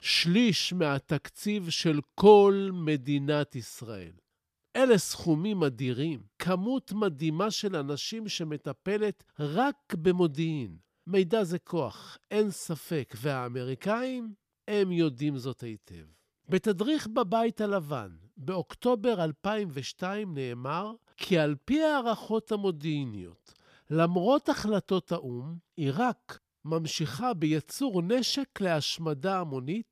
שליש מהתקציב של כל מדינת ישראל. אלה סכומים אדירים. כמות מדהימה של אנשים שמטפלת רק במודיעין. מידע זה כוח, אין ספק, והאמריקאים, הם יודעים זאת היטב. בתדריך בבית הלבן. באוקטובר 2002 נאמר כי על פי הערכות המודיעיניות, למרות החלטות האו"ם, עיראק ממשיכה בייצור נשק להשמדה המונית